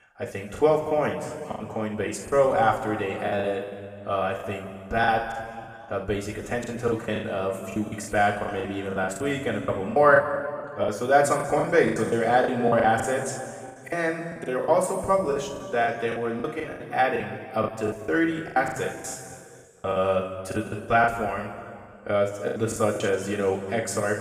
I think, 12 coins on Coinbase Pro after they added, uh, I think, BAT. A basic attention token a few weeks back, or maybe even last week, and a couple more. Uh, so that's on Coinbase. So they're adding more assets, and they're also published that they were looking at adding up to thirty assets uh, to the platform, uh, such as you know